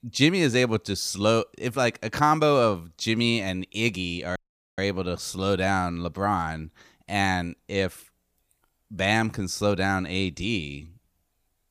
Jimmy is able to slow if like a combo of Jimmy and Iggy are able to slow down LeBron, and if Bam can slow down AD,